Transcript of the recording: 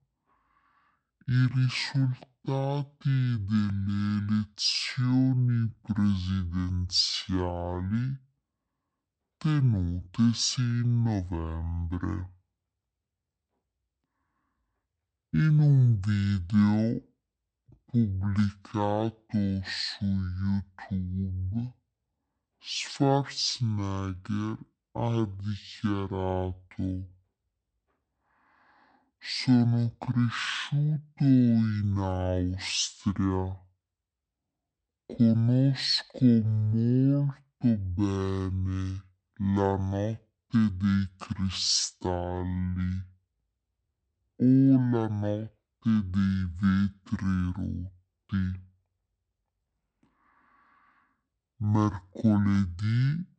i risultati delle elezioni presidenziali tenutesi in novembre. In un video pubblicato su YouTube, Schwarzenegger ha dichiarato Sono cresciuto in Austria, conosco molto bene la notte dei cristalli o la notte dei vetri rotti. Mercoledì